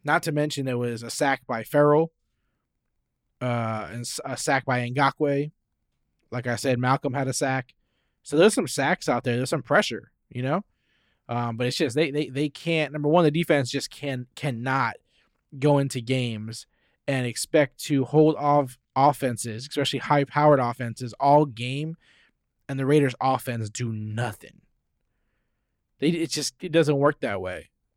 Not to mention there was a sack by Farrell uh and a sack by Ngakwe. Like I said Malcolm had a sack. So there's some sacks out there, there's some pressure, you know? Um, but it's just they, they they can't number one the defense just can cannot go into games and expect to hold off offenses, especially high powered offenses all game. And the Raiders' offense do nothing. They, it just it doesn't work that way,